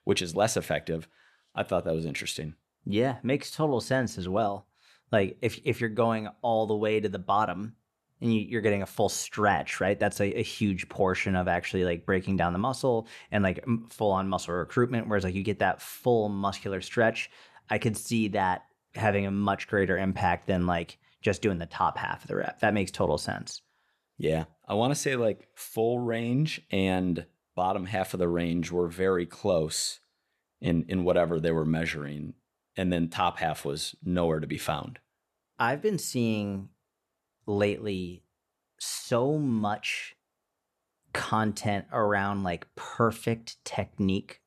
which is less effective? I thought that was interesting. Yeah, makes total sense as well. Like, if if you're going all the way to the bottom and you, you're getting a full stretch, right? That's a, a huge portion of actually like breaking down the muscle and like full on muscle recruitment. Whereas like you get that full muscular stretch, I could see that having a much greater impact than like just doing the top half of the rep. That makes total sense. Yeah. I want to say like full range and bottom half of the range were very close in in whatever they were measuring and then top half was nowhere to be found. I've been seeing lately so much content around like perfect technique